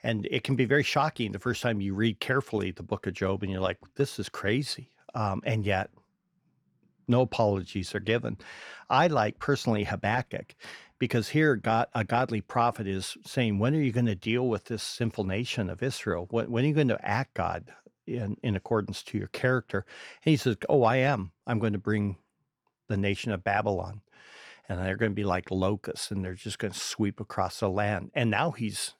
and it can be very shocking the first time you read carefully the Book of Job, and you're like, "This is crazy," um, and yet no apologies are given. I like personally Habakkuk, because here God, a godly prophet, is saying, "When are you going to deal with this sinful nation of Israel? When, when are you going to act, God?" In, in accordance to your character, and he says, "Oh, I am. I'm going to bring the nation of Babylon, and they're going to be like locusts, and they're just going to sweep across the land." And now he's sh-